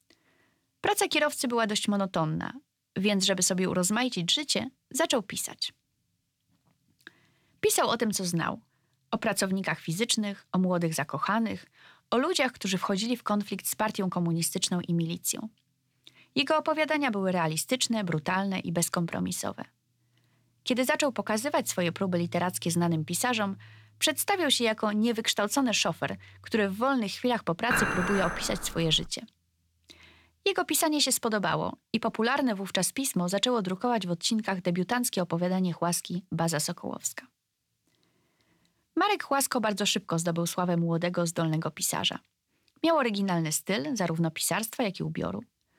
Praca kierowcy była dość monotonna, więc żeby sobie urozmaicić życie, zaczął pisać. Pisał o tym co znał, o pracownikach fizycznych, o młodych zakochanych, o ludziach, którzy wchodzili w konflikt z partią komunistyczną i milicją. Jego opowiadania były realistyczne, brutalne i bezkompromisowe. Kiedy zaczął pokazywać swoje próby literackie znanym pisarzom, Przedstawiał się jako niewykształcony szofer, który w wolnych chwilach po pracy próbuje opisać swoje życie. Jego pisanie się spodobało, i popularne wówczas pismo zaczęło drukować w odcinkach debiutanckie opowiadanie Chłaski Baza Sokołowska. Marek Chłasko bardzo szybko zdobył sławę młodego, zdolnego pisarza. Miał oryginalny styl, zarówno pisarstwa, jak i ubioru.